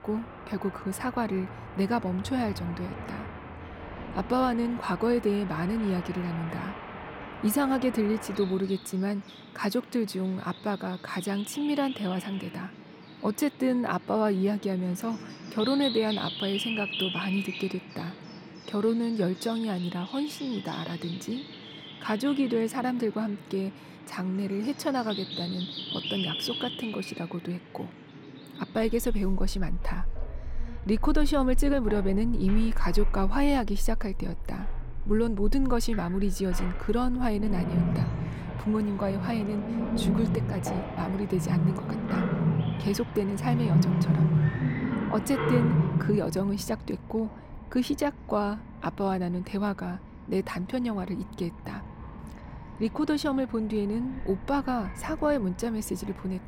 결국 그 사과를 내가 멈춰야 할 정도였다. 아빠와는 과거에 대해 많은 이야기를 나눈다. 이상하게 들릴지도 모르겠지만, 가족들 중 아빠가 가장 친밀한 대화 상대다. 어쨌든 아빠와 이야기하면서 결혼에 대한 아빠의 생각도 많이 듣게 됐다. 결혼은 열정이 아니라 헌신이다. 라든지, 가족이 될 사람들과 함께 장례를 헤쳐나가겠다는 어떤 약속 같은 것이라고도 했고, 아빠에게서 배운 것이 많다. 리코더 시험을 찍을 무렵에는 이미 가족과 화해하기 시작할 때였다. 물론 모든 것이 마무리 지어진 그런 화해는 아니었다. 부모님과의 화해는 죽을 때까지 마무리되지 않는 것 같다. 계속되는 삶의 여정처럼. 어쨌든 그 여정은 시작됐고, 그 시작과 아빠와 나눈 대화가 내 단편 영화를 잊게 했다. 리코더 시험을 본 뒤에는 오빠가 사과의 문자 메시지를